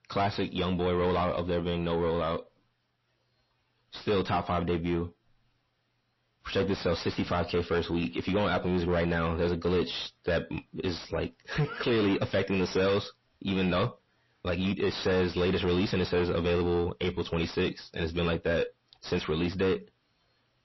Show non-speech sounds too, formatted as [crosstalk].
classic young boy rollout of there being no rollout still top five debut projected sales 65k first week if you go on apple music right now there's a glitch that is like [laughs] clearly affecting the sales even though like you, it says latest release and it says available april 26th and it's been like that since release date